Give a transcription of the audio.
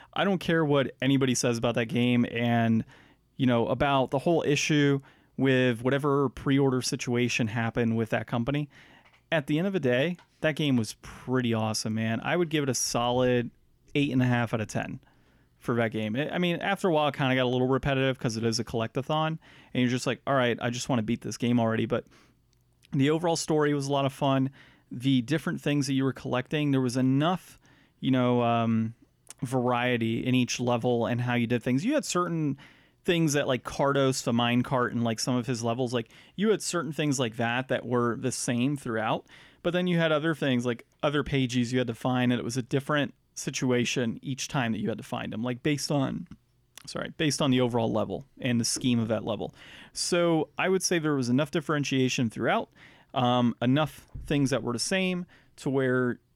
i don't care what anybody says about that game and you know about the whole issue with whatever pre-order situation happened with that company at the end of the day that game was pretty awesome man i would give it a solid eight and a half out of ten for that game i mean after a while it kind of got a little repetitive because it is a collectathon and you're just like all right i just want to beat this game already but the overall story was a lot of fun the different things that you were collecting, there was enough, you know, um, variety in each level and how you did things. You had certain things that like Cardos, mine minecart and like some of his levels, like you had certain things like that that were the same throughout. But then you had other things, like other pages you had to find and it was a different situation each time that you had to find them, like based on, sorry, based on the overall level and the scheme of that level. So I would say there was enough differentiation throughout. Um, enough things that were the same to where